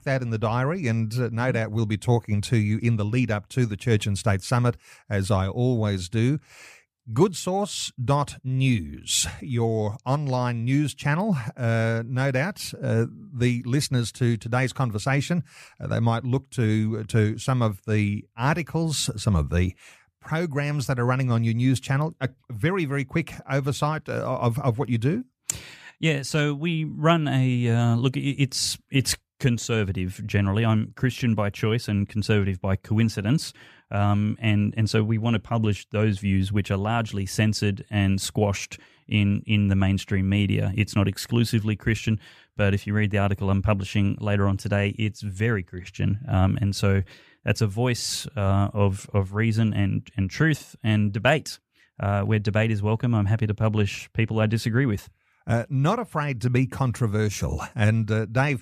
that in the diary and no doubt we'll be talking to you in the lead-up to the church and state summit, as i always do goodsource.news your online news channel uh, no doubt uh, the listeners to today's conversation uh, they might look to to some of the articles some of the programs that are running on your news channel a very very quick oversight of of what you do yeah so we run a uh, look it's it's conservative generally I'm Christian by choice and conservative by coincidence um, and and so we want to publish those views which are largely censored and squashed in, in the mainstream media it's not exclusively Christian but if you read the article I'm publishing later on today it's very Christian um, and so that's a voice uh, of of reason and and truth and debate uh, where debate is welcome I'm happy to publish people I disagree with uh, not afraid to be controversial. And uh,